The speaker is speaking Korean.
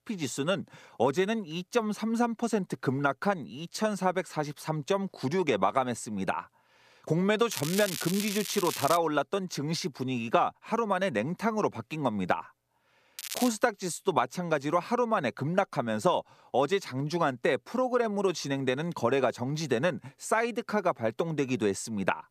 지수는 어제는 2.33% 급락한 2,443.96에 마감했습니다. 공매도 전면 금지 조치로 달아올랐던 증시 분위기가 하루 만에 냉탕으로 바뀐 겁니다. 코스닥 지수도 마찬가지로 하루 만에 급락하면서 어제 장중 한때 프로그램으로 진행되는 거래가 정지되는 사이드카가 발동되기도 했습니다.